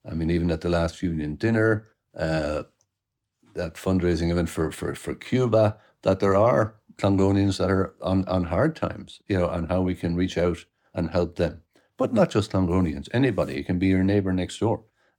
I mean, even at the last union dinner uh That fundraising event for for for Cuba, that there are Tongonians that are on on hard times, you know, and how we can reach out and help them, but not just Tongonians, anybody it can be your neighbor next door,